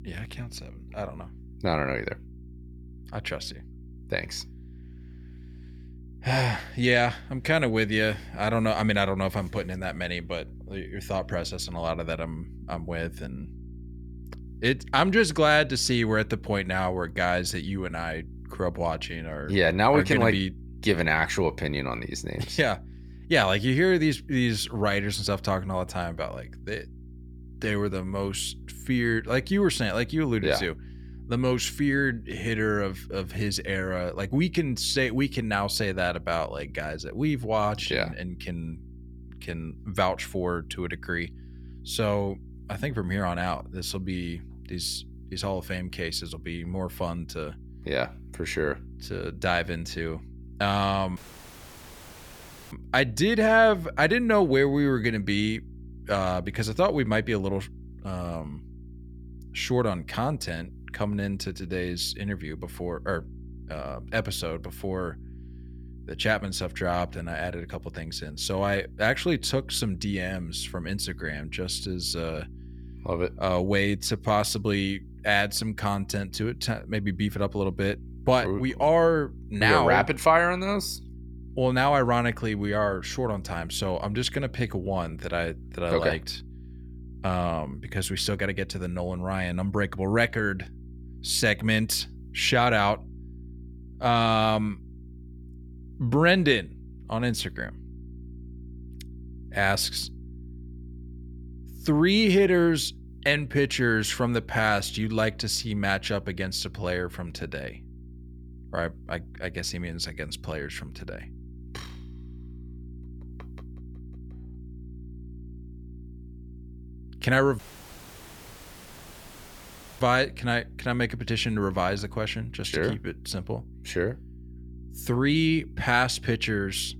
yeah count seven i don't know no, i don't know either i trust you thanks yeah, I'm kind of with you. I don't know. I mean, I don't know if I'm putting in that many, but your thought process and a lot of that, I'm I'm with. And it, I'm just glad to see we're at the point now where guys that you and I grew up watching are yeah. Now are we can like be, give an actual opinion on these names. Yeah, yeah. Like you hear these these writers and stuff talking all the time about like they they were the most feared. Like you were saying, like you alluded yeah. to. The most feared hitter of of his era, like we can say, we can now say that about like guys that we've watched yeah. and, and can can vouch for to a degree. So I think from here on out, this will be these these Hall of Fame cases will be more fun to yeah for sure to dive into. Um, I did have I didn't know where we were gonna be uh, because I thought we might be a little um, short on content. Coming into today's interview before or uh, episode before the Chapman stuff dropped, and I added a couple things in. So I actually took some DMs from Instagram, just as a, Love it. a way to possibly add some content to it, to maybe beef it up a little bit. But are we, we are now we are rapid fire on this. Well, now ironically, we are short on time, so I'm just gonna pick one that I that I okay. liked um because we still got to get to the Nolan Ryan unbreakable record. Segment shout out. Um, Brendan on Instagram asks three hitters and pitchers from the past you'd like to see match up against a player from today. Right? I, I guess he means against players from today. Can I revise can I can I make a petition to revise the question just sure. to keep it simple? Sure. Three pass pitchers